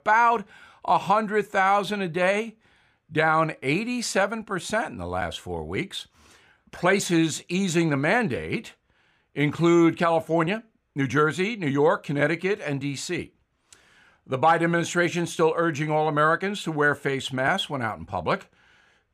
100,000 a day, down 87% in the last four weeks. Places easing the mandate include California, New Jersey, New York, Connecticut, and DC. The Biden administration still urging all Americans to wear face masks when out in public.